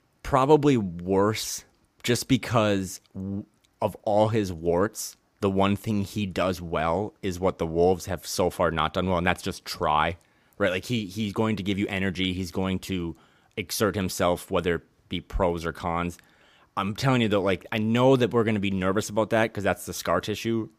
probably worse just because of all his warts the one thing he does well is what the wolves have so far not done well and that's just try Right, like he, he's going to give you energy, he's going to exert himself, whether it be pros or cons. I'm telling you though, like, I know that we're going to be nervous about that because that's the scar tissue